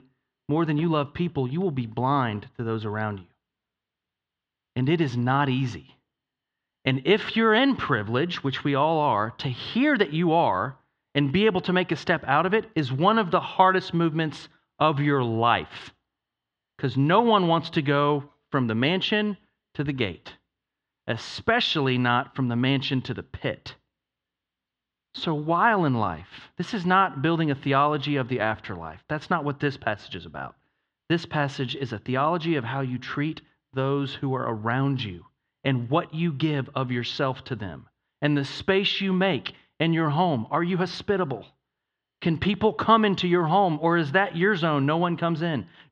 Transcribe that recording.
More than you love people, you will be blind to those around you. And it is not easy. And if you're in privilege, which we all are, to hear that you are and be able to make a step out of it is one of the hardest movements of your life. Because no one wants to go from the mansion to the gate, especially not from the mansion to the pit. So while in life, this is not building a theology of the afterlife. That's not what this passage is about. This passage is a theology of how you treat those who are around you and what you give of yourself to them and the space you make in your home. Are you hospitable? Can people come into your home or is that your zone? No one comes in.